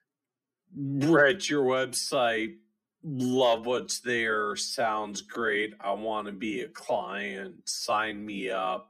Read your website, love what's there, sounds great. I want to be a client, sign me